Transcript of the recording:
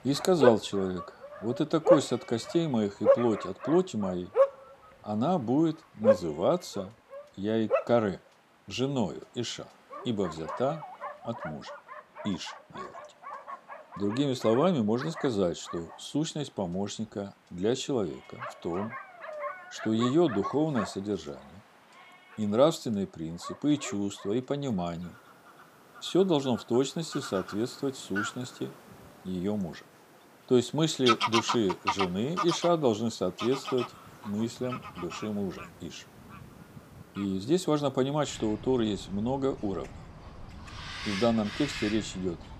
И сказал человек, вот эта кость от костей моих и плоть от плоти моей, она будет называться Яйкары, женою Иша, ибо взята от мужа. Иш на Другими словами, можно сказать, что сущность помощника для человека в том, что ее духовное содержание и нравственные принципы, и чувства, и понимание все должно в точности соответствовать сущности ее мужа. То есть мысли души жены Иша должны соответствовать мыслям души мужа Иш. И здесь важно понимать, что у Тур есть много уровней. И в данном тексте речь идет